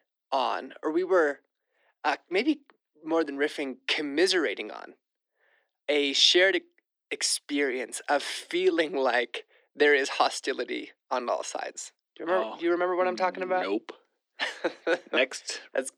on or we were uh, maybe more than riffing commiserating on a shared experience of feeling like there is hostility on all sides do you remember, oh, do you remember what mm, i'm talking about nope next has